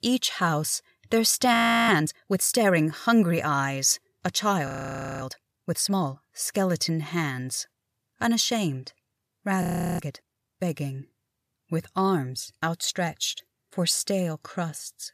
each house. There stands with staring, hungry eyes a child, with small skeleton hands, unashamed, ragged, begging, with arms outstretched for stale crusts